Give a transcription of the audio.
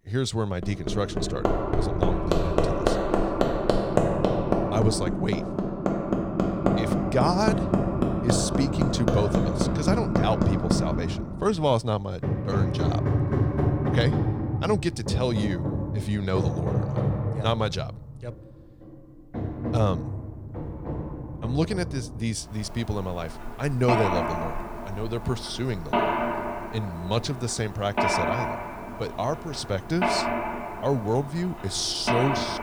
here's where my deconstruction started as a long lead into this i was like wait if god is speaking to both of us because i don't doubt people's salvation first of all it's not my darn job okay i don't get to tell you if you know the lord or not yeah. not my job um, I'm looking at this these these people in my life. I know they love the Lord. I know they're pursuing the Lord in much of the same practice that I am, but our perspectives, our worldview is so